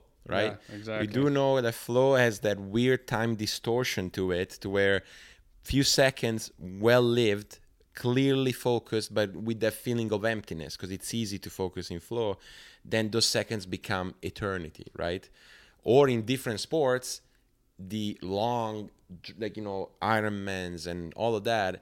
right? Yeah, exactly. We do know that flow has that weird time distortion to it to where few seconds well lived, clearly focused, but with that feeling of emptiness, because it's easy to focus in flow, then those seconds become eternity, right? Or in different sports the long like you know iron men's and all of that